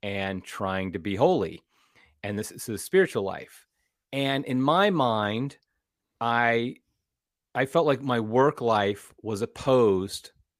and trying to be holy, and this, this is the spiritual life. And in my mind, I I felt like my work life was opposed